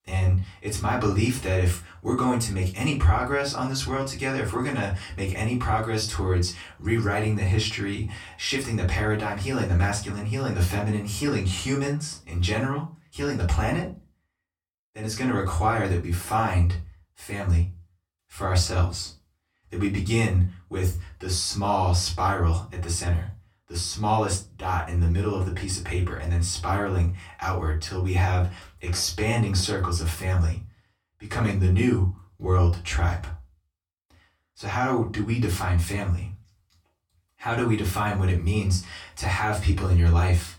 And it's my belief that if we're going to make any progress on this world together, if we're going to make any progress towards rewriting the history, shifting the paradigm, healing the masculine, healing the feminine, healing humans in general, healing the planet, then it's going to require that we find family for ourselves, that we begin with the small spiral at the center. The smallest dot in the middle of the piece of paper, and then spiraling outward till we have expanding circles of family becoming the new world tribe. So, how do, do we define family? How do we define what it means to have people in your life